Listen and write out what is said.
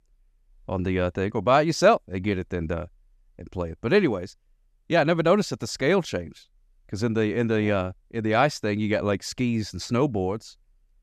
On the uh, thing, or buy it yourself, and get it, and uh, and play it. But, anyways, yeah, I never noticed that the scale changed because in the in the uh, in the ice thing, you got like skis and snowboards,